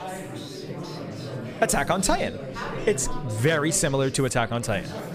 attack on titan it's very similar to attack on titan